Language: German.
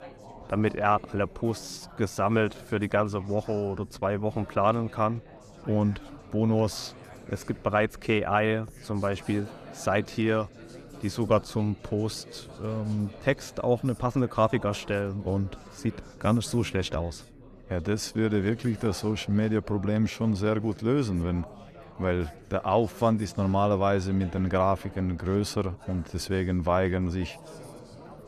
Damit er alle Posts gesammelt für die ganze Woche oder zwei Wochen planen kann. Und Bonus, es gibt bereits KI, zum Beispiel seit ihr, die sogar zum Post ähm, Text auf eine passende Grafik erstellen und sieht gar nicht so schlecht aus. Ja, das würde wirklich das Social Media Problem schon sehr gut lösen, wenn. Weil der Aufwand ist normalerweise mit den Grafiken größer und deswegen weigern sich